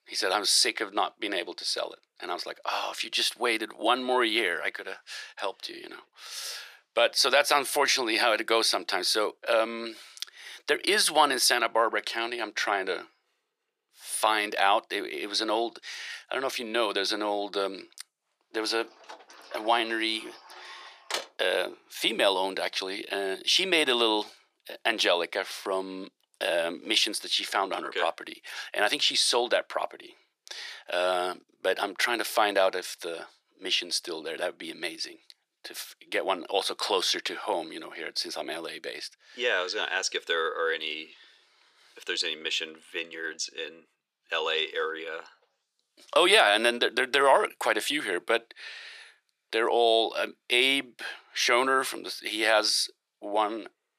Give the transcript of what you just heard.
He said, I'm sick of not being able to sell it. And I was like, oh, if you just waited one more year, I could have helped you, you know. But so that's unfortunately how it goes sometimes. So um, there is one in Santa Barbara County. I'm trying to find out. It, it was an old, I don't know if you know, there's an old, um, there was a, a winery, a, a female owned actually. Uh, she made a little angelica from. Uh, missions that she found on okay. her property and i think she sold that property uh, but i'm trying to find out if the mission's still there that would be amazing to f- get one also closer to home you know here since i'm la based yeah i was gonna ask if there are any if there's any mission vineyards in la area oh yeah and then there there, there are quite a few here but they're all um, abe schoner from the he has one